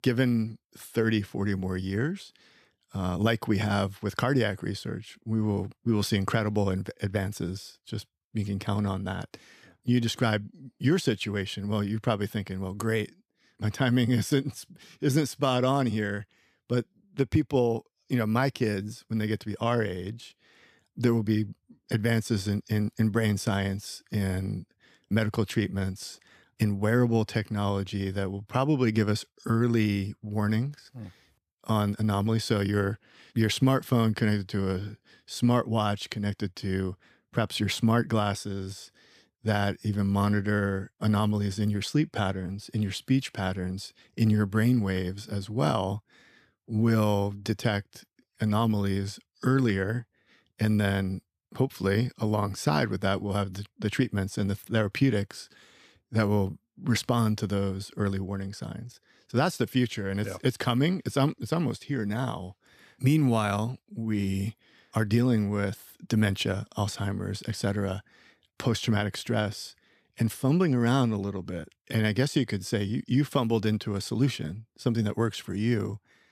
given 30 40 more years uh, like we have with cardiac research we will we will see incredible inv- advances just you can count on that. You describe your situation. Well, you're probably thinking, "Well, great, my timing isn't isn't spot on here." But the people, you know, my kids, when they get to be our age, there will be advances in, in, in brain science, in medical treatments, in wearable technology that will probably give us early warnings mm. on anomalies. So your your smartphone connected to a smartwatch connected to perhaps your smart glasses. That even monitor anomalies in your sleep patterns, in your speech patterns, in your brain waves as well, will detect anomalies earlier. And then hopefully, alongside with that, we'll have the, the treatments and the therapeutics that will respond to those early warning signs. So that's the future. And it's, yeah. it's coming, it's, it's almost here now. Meanwhile, we are dealing with dementia, Alzheimer's, et cetera. Post traumatic stress and fumbling around a little bit. And I guess you could say you, you fumbled into a solution, something that works for you,